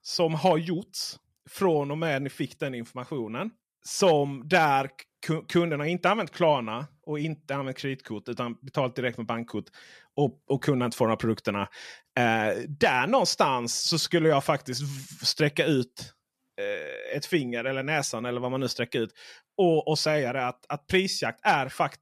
som har gjorts från och med ni fick den informationen. Som där kunderna inte använt Klarna och inte använt kreditkort utan betalat direkt med bankkort. Och, och kunnat inte får de här produkterna. Eh, där någonstans så skulle jag faktiskt sträcka ut eh, ett finger eller näsan eller vad man nu sträcker ut. Och, och säga att, att prisjakt är